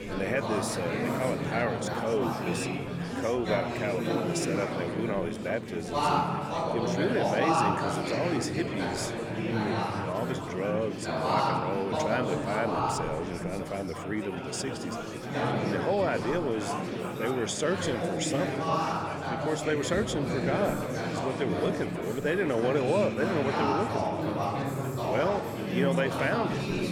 And they had this uh, they call it Pirates Cove, this cove out in California that set up and they were doing all these baptisms and it was really amazing because it was all these hippies who were, you know, all this drugs and rock and roll and trying to find themselves, you know, trying to find the freedom of the sixties. And the whole idea was they were searching for something, and of course, they were searching for God. Is what they were looking for, but they didn't know what it was. They didn't know what they were looking for. Well, you know, they found him